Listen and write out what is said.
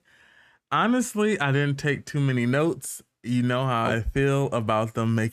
Honestly, I didn't take too many notes. You know how I feel about them